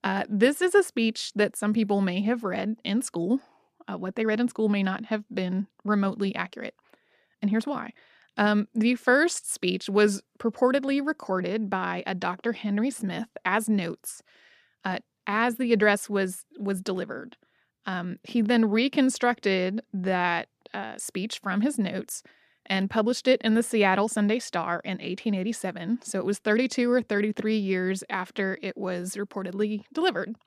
Uh, this is a speech that some people may have read in school. Uh, what they read in school may not have been remotely accurate, and here's why. Um, the first speech was purportedly recorded by a dr henry smith as notes uh, as the address was was delivered um, he then reconstructed that uh, speech from his notes and published it in the seattle sunday star in 1887 so it was 32 or 33 years after it was reportedly delivered